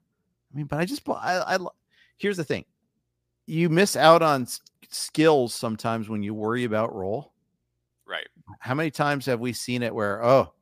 I mean, but I just I, I lo- here's the thing. You miss out on skills sometimes when you worry about role. Right. How many times have we seen it where oh,